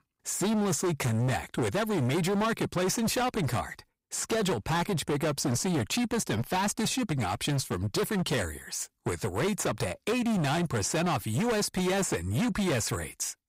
seamlessly connect with every major marketplace and shopping cart. Schedule package pickups and see your cheapest and fastest shipping options from different carriers with rates up to 89% off USPS and UPS rates.